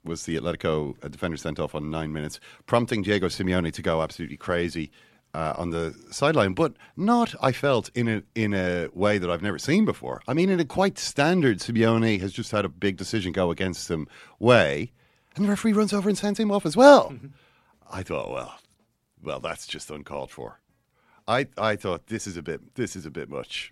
was the Atletico defender sent off on nine minutes, prompting Diego Simeone to go absolutely crazy. Uh, on the sideline, but not, I felt in a, in a way that I've never seen before. I mean, in a quite standard, Sibione has just had a big decision go against him way, and the referee runs over and sends him off as well. Mm-hmm. I thought, well, well, that's just uncalled for. I, I thought this is a bit, this is a bit much